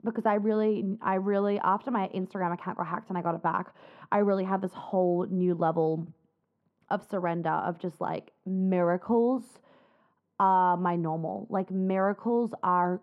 Because I really, I really, after my Instagram account got hacked and I got it back, I really have this whole new level of surrender of just like miracles are my normal. Like miracles are